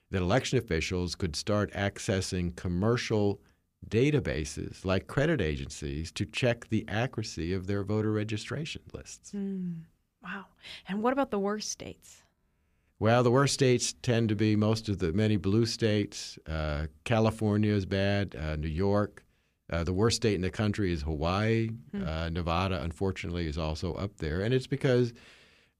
that election officials could start accessing commercial databases like credit agencies to check the accuracy of their voter registration lists. Mm, wow. And what about the worst states? well the worst states tend to be most of the many blue states uh, california is bad uh, new york uh, the worst state in the country is hawaii mm-hmm. uh, nevada unfortunately is also up there and it's because